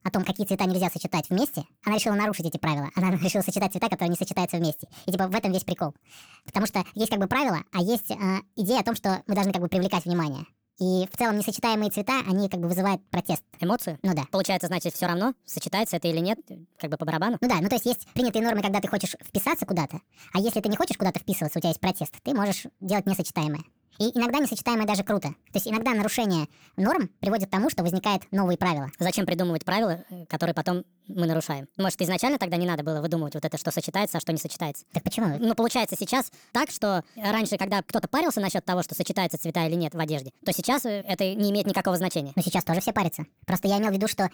о том, какие цвета нельзя сочетать вместе, она решила нарушить эти правила. Она решила сочетать цвета, которые не сочетаются вместе. И типа в этом весь прикол. Потому что есть, как бы, правило, а есть э, идея о том, что мы должны как бы привлекать внимание. И в целом несочетаемые цвета, они как бы вызывают протест. Эмоцию? Ну да. Получается, значит, все равно, сочетается это или нет как бы по барабану. Ну да, ну то есть есть принятые нормы, когда ты хочешь вписаться куда-то, а если ты не хочешь куда-то вписываться, у тебя есть протест, ты можешь делать несочетаемое. И иногда несочетаемое даже круто. То есть иногда нарушение норм приводит к тому, что возникают новые правила. Зачем придумывать правила, которые потом мы нарушаем. Может, изначально тогда не надо было выдумывать вот это, что сочетается, а что не сочетается. Так почему? Ну, получается сейчас так, что раньше, когда кто-то парился насчет того, что сочетаются цвета или нет в одежде, то сейчас это не имеет никакого значения. Но сейчас тоже все парятся. Просто я имел в виду, что